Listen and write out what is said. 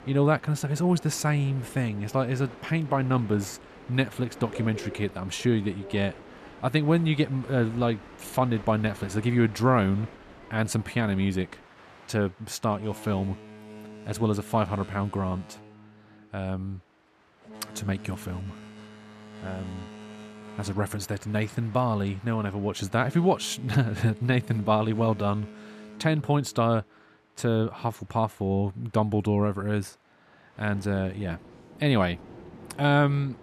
you know all that kind of stuff. It's always the same thing. It's like it's a paint by numbers Netflix documentary kit that I'm sure that you get. I think when you get uh, like funded by Netflix, they give you a drone and some piano music to start your film. As well as a £500 grant um, to make your film. That's um, a reference there to Nathan Barley. No one ever watches that. If you watch Nathan Barley, well done. 10 points to Hufflepuff or Dumbledore, whatever it is. And uh, yeah. Anyway, um,